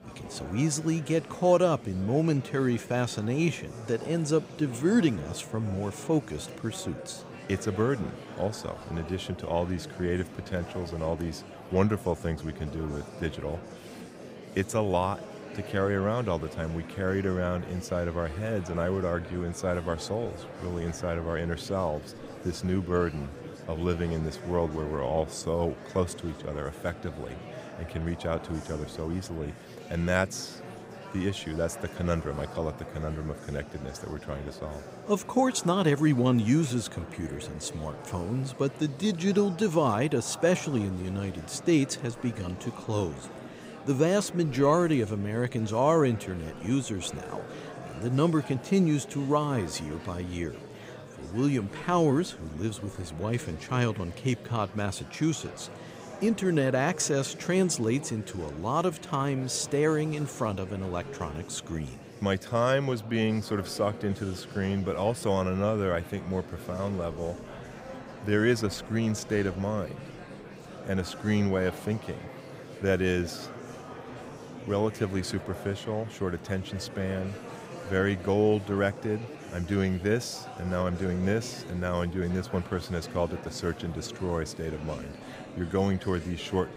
We can so easily get caught up in momentary fascination that ends up diverting us from more focused pursuits. It's a burden also in addition to all these creative potentials and all these wonderful things we can do with digital. It's a lot to carry around all the time we carried around inside of our heads and I would argue inside of our souls really inside of our inner selves this new burden of living in this world where we're all so close to each other effectively and can reach out to each other so easily and that's the issue that's the conundrum I call it the conundrum of connectedness that we're trying to solve Of course not everyone uses computers and smartphones but the digital divide especially in the United States has begun to close the vast majority of Americans are internet users now, and the number continues to rise year by year. For William Powers, who lives with his wife and child on Cape Cod, Massachusetts, internet access translates into a lot of time staring in front of an electronic screen. My time was being sort of sucked into the screen, but also on another, I think, more profound level, there is a screen state of mind and a screen way of thinking that is. Relatively superficial, short attention span, very goal directed. I'm doing this, and now I'm doing this, and now I'm doing this. One person has called it the search and destroy state of mind. You're going toward these short,